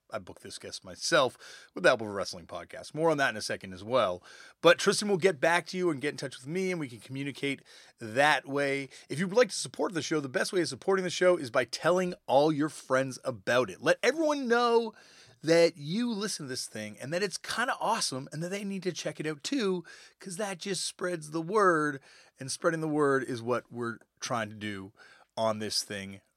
I booked this guest myself with the elbow Wrestling podcast. More on that in a second as well. But Tristan will get back to you and get in touch with me, and we can communicate that way. If you would like to support the show, the best way of supporting the show is by telling all your friends about it. Let everyone know that you listen to this thing and that it's kind of awesome and that they need to check it out, too, because that just spreads the word. And spreading the word is what we're trying to do on this thing